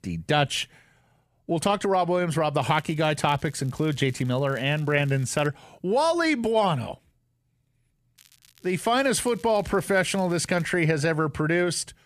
the dutch we'll talk to rob williams rob the hockey guy topics include jt miller and brandon sutter wally buono the finest football professional this country has ever produced